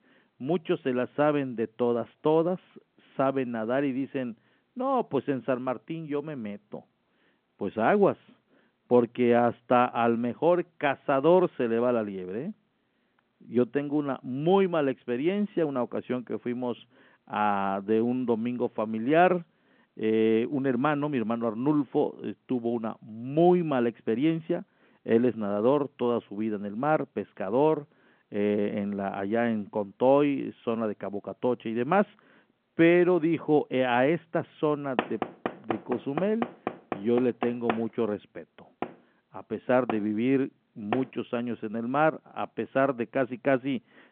muchos se las saben de todas, todas, saben nadar y dicen no, pues en San Martín yo me meto. Pues aguas, porque hasta al mejor cazador se le va la liebre. ¿eh? Yo tengo una muy mala experiencia, una ocasión que fuimos a, de un domingo familiar, eh, un hermano, mi hermano Arnulfo, eh, tuvo una muy mala experiencia. Él es nadador toda su vida en el mar, pescador, eh, en la, allá en Contoy, zona de Cabocatoche y demás, pero dijo, eh, a esta zona de, de Cozumel yo le tengo mucho respeto, a pesar de vivir muchos años en el mar a pesar de casi casi